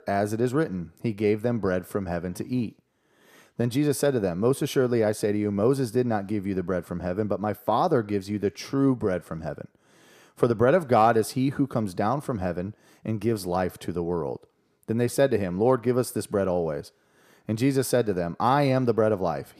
as it is written, He gave them bread from heaven to eat. Then Jesus said to them, Most assuredly, I say to you, Moses did not give you the bread from heaven, but my Father gives you the true bread from heaven. For the bread of God is He who comes down from heaven and gives life to the world. Then they said to him, Lord, give us this bread always. And Jesus said to them, I am the bread of life.